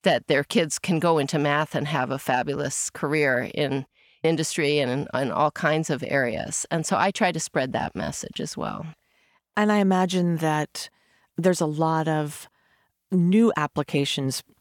that their kids can go into math and have a fabulous career in industry and in, in all kinds of areas. And so, I try to spread that message as well. And I imagine that. There's a lot of new applications